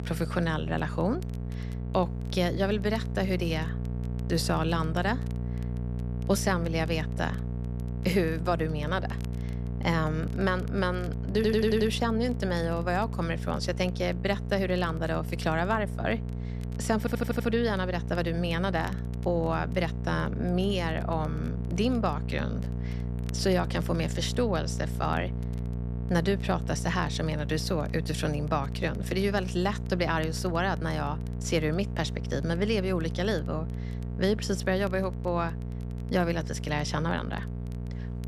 professionell relation. Och jag vill berätta hur det du sa landade. Och sen vill jag veta hur, vad du menade. Men, men du känner ju inte mig och var jag kommer ifrån. Så jag tänker berätta hur det landade och förklara varför. Sen får du gärna berätta vad du menade och berätta mer om din bakgrund. Så jag kan få mer förståelse för när du pratar så här så menar du så utifrån din bakgrund. För det är ju väldigt lätt att bli arg och sårad när jag ser det ur mitt perspektiv. Men vi lever ju olika liv och vi har precis börjat jobba ihop och jag vill att vi ska lära känna varandra.